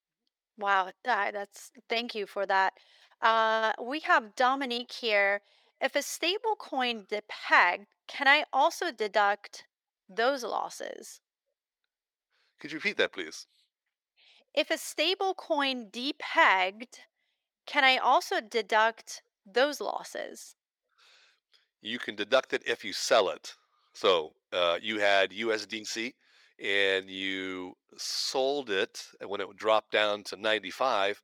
Wow, that's thank you for that. Uh, we have Dominique here. If a stable coin depeg, can I also deduct those losses? Could you repeat that, please? If a stable coin depegged, can I also deduct those losses? You can deduct it if you sell it. So uh, you had USDC. And you sold it, and when it would drop down to ninety-five,